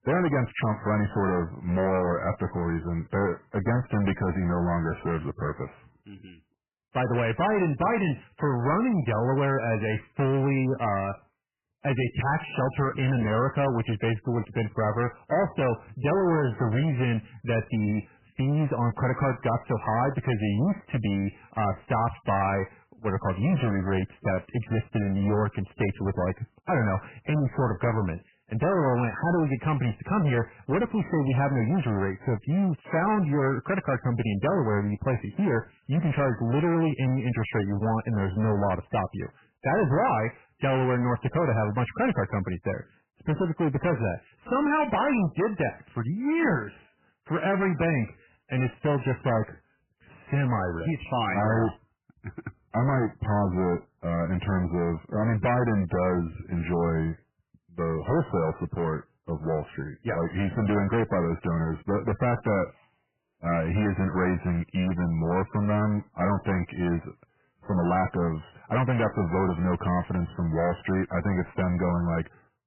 they aren't against trump for any sort of moral or ethical reason they're against him because he no longer serves a purpose mm-hmm. by the way biden biden for running delaware as a fully uh as a tax shelter in America, which is basically what it's been forever. Also, Delaware is the reason that the fees on credit cards got so high because it used to be uh, stopped by what are called usury rates that existed in New York and states with, like, I don't know, any sort of government. And Delaware went, How do we get companies to come here? What if we say we have no usury rate? So if you found your credit card company in Delaware, you place it here, you can charge literally any interest rate you want, and there's no law to stop you. That is why. Delaware North Dakota have a bunch of credit card companies there, specifically because of that. Somehow Biden did that for years for every bank and it's still just like semi-risk. He's fine, I, yeah. I might pause it uh in terms of I mean, Biden does enjoy the wholesale support of Wall Street. Yes. like he's been doing yes. great by those donors. The the fact that uh he isn't raising even more from them, I don't think is from a lack of, I don't think that's a vote of no confidence from Wall Street. I think it's them going like,